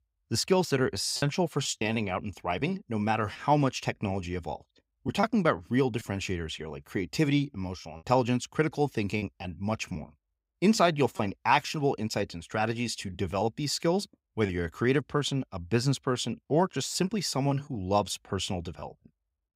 the skills that are essential for standing out and thriving, no matter how much technology evolves. We're talking about real differentiators here like creativity, emotional intelligence, critical thinking, and much more. Inside, you'll find actionable insights and strategies to develop these skills, whether you're a creative person, a business person, or just simply someone who loves personal development.